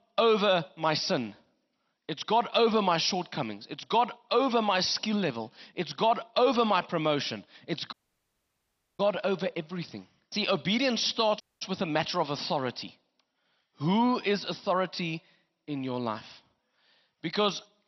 over my sin. It's God over my shortcomings. It's God over my skill level. It's God over my promotion. It's God over everything. See, obedience starts with a matter of authority who is authority in your life because